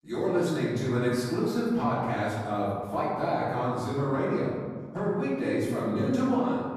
You're listening to an exclusive podcast of Fight Back on Zoomer Radio, heard weekdays from noon to one.